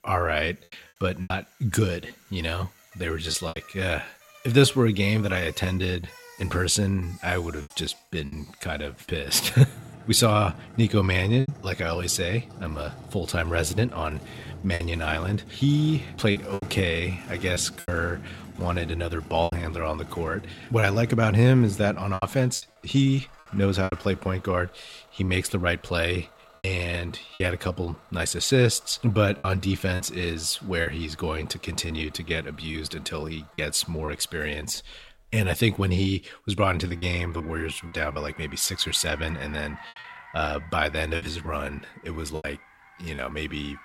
all right, but not good. You know, they were just like, Ugh. if this were a game that I attended in person, I would have just been kind of pissed. We saw Nico Mannion, like I always say, I'm a full-time resident on Mannion Island. He played okay. I guess Kerr wanted another ball handler on the court. What I like about him is that on offense, he knows how to play point guard. He makes the right play and he had a couple nice assists, but on defense is where he's going to continue to get abused until he gets more experience. And I think when he was brought into the game, the Warriors were down by like maybe six or seven. And then uh, by the end of his run, it was like, you know, maybe